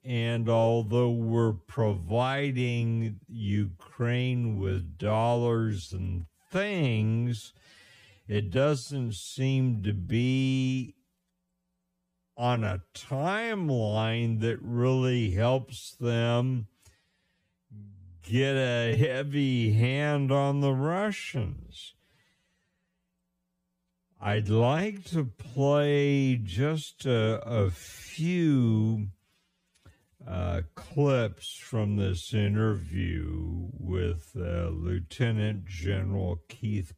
And although we're providing Ukraine with dollars and things, it doesn't seem to be on a timeline that really helps them get a heavy hand on the Russians. I'd like to play just a, a few uh, clips from this interview with uh, Lieutenant General Keith